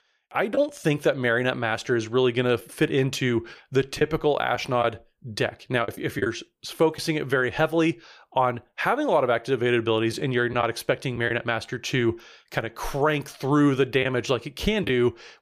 I don't think that Marionette Master is really going to fit into the typical Ashnod. Deck. Now, if, if you're f- focusing it very heavily on having a lot of activated abilities and you're not expecting Marionette Master to kind of crank through the damage like it can do